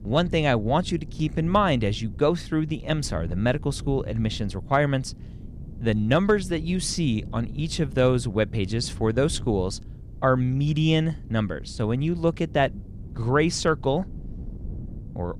One thing I want you to keep in mind as you go through the MSAR, the medical school admissions requirements, the numbers that you see on each of those web pages for those schools are median numbers. So when you look at that gray circle, or